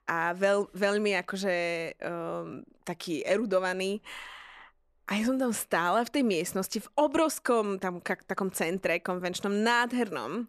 a veľ, veľmi akože um, taký erudovaný. A ja som tam stála v tej miestnosti, v obrovskom tam, kak, takom centre, konvenčnom, nádhernom.